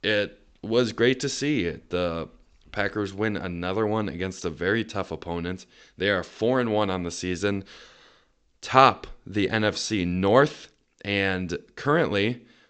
it was great to see the. Packers win another one against a very tough opponent. They are 4 and 1 on the season, top the NFC North. And currently,